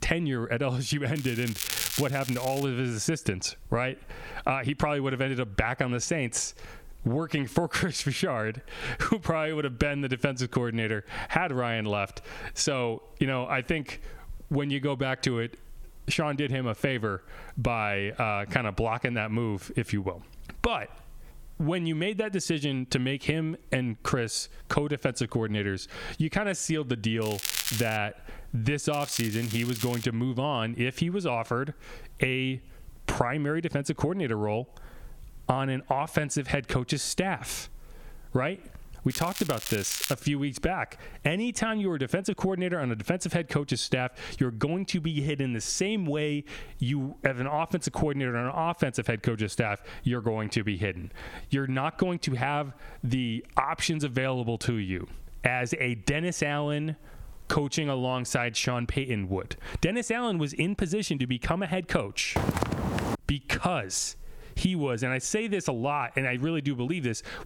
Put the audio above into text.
tenure at LSU ended and what happened to all of his assistants, right? Uh, he probably would have ended up back on the Saints working for Chris Fischard, who probably would have been the defensive coordinator had Ryan left. So, you know, I think when you go back to it, Sean did him a favor by uh kind of blocking that move if you will. But when you made that decision to make him and Chris co-defensive coordinators, you kind of sealed the deal that this offseason he was going to move on if he was offered a primary defensive coordinator role on an offensive head coach's staff. Right? We talked about this a few weeks back. Anytime you're a defensive coordinator on a defensive head coach's staff, you're going to be hit in the same way you have an offensive coordinator and an offensive head coach of staff, you're going to be hidden. You're not going to have the options available to you as a Dennis Allen coaching alongside Sean Payton would. Dennis Allen was in position to become a head coach because he was. And I say this a lot, and I really do believe this.